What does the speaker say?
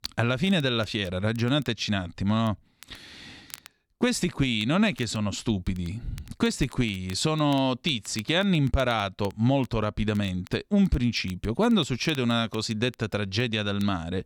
alla fine della fiera, ragionateci un attimo no? questi qui non è che sono stupidi questi qui sono tizi che hanno imparato molto rapidamente un principio. Quando succede una cosiddetta tragedia dal mare,